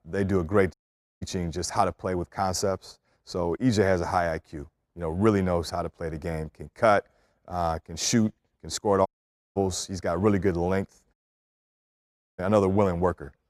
uh, they do a great job teaching just how to play with concepts. So EJ has a high IQ, you know, really knows how to play the game, can cut, uh, can shoot, can score at all levels. He's got really good length, willing, another willing worker.